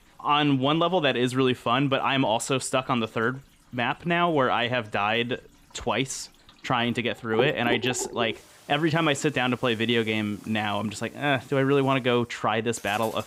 on one level that is really fun but i'm also stuck on the third map now where i have died twice Trying to get through it, and I just like every time I sit down to play a video game now, I'm just like, eh, do I really want to go try this battle a